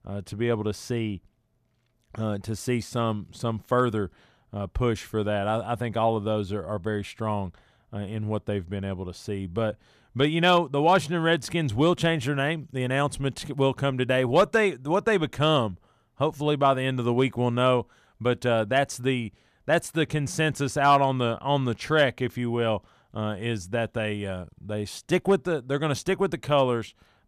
uh, to be able to see uh, to see some some further uh, push for that, I, I think all of those are, are very strong. Uh, in what they've been able to see, but but you know the Washington Redskins will change their name. The announcement will come today. What they what they become, hopefully by the end of the week, we'll know. But uh, that's the that's the consensus out on the on the trek, if you will, uh, is that they uh, they stick with the they're going to stick with the colors.